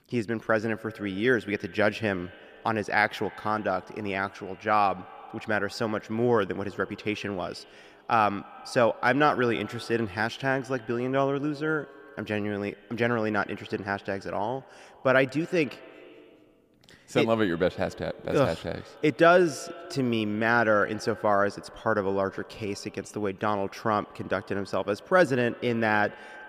he's been president for three years. We get to judge him on his actual conduct in the actual job. Which matters so much more than what his reputation was. Um, so I'm not really interested in hashtags like billion dollar loser. I'm genuinely I'm generally not interested in hashtags at all. But I do think Send love at your best hashtag best ugh, hashtags. It does to me matter insofar as it's part of a larger case against the way Donald Trump conducted himself as president, in that